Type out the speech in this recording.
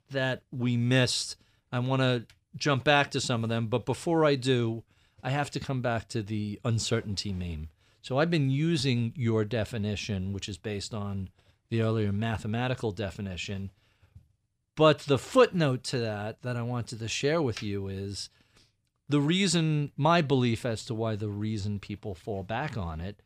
that we missed. I want to jump back to some of them, but before I do, I have to come back to the uncertainty meme. So, I've been using your definition, which is based on the earlier mathematical definition. But the footnote to that that I wanted to share with you is the reason, my belief as to why the reason people fall back on it